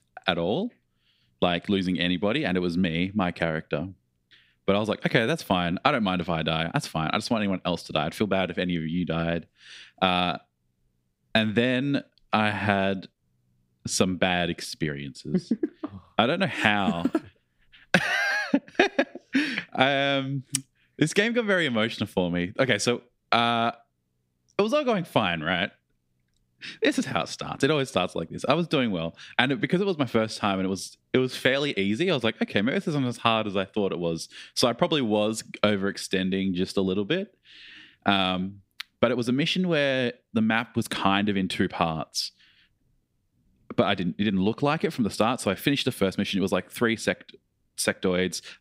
at all, like losing anybody, and it was me, my character. But I was like, okay, that's fine. I don't mind if I die. That's fine. I just want anyone else to die. I'd feel bad if any of you died. Uh, and then I had some bad experiences. I don't know how. um, this game got very emotional for me. Okay, so uh, it was all going fine, right? This is how it starts. It always starts like this. I was doing well, and it, because it was my first time, and it was it was fairly easy. I was like, okay, maybe this isn't as hard as I thought it was. So I probably was overextending just a little bit. Um, but it was a mission where the map was kind of in two parts. But I didn't. It didn't look like it from the start. So I finished the first mission. It was like three sect sectoids,